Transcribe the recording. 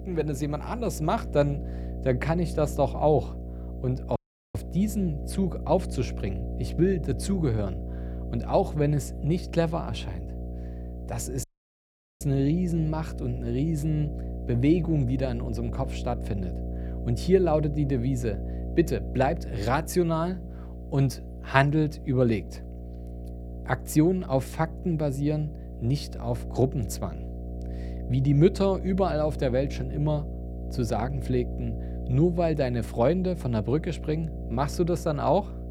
wenn es jemand anders macht, dann, dann kann ich das doch auch. Und auf diesen Zug aufzuspringen, ich will dazugehören. Und auch wenn es nicht clever erscheint, das ist eine Riesenmacht und eine Riesenbewegung, die da in unserem Kopf stattfindet. Und hier lautet die Devise, bitte bleibt rational und handelt überlegt. Aktionen auf Fakten basieren, nicht auf Gruppenzwang wie die mütter überall auf der welt schon immer zu sagen pflegten nur weil deine freunde von der brücke springen machst du das dann auch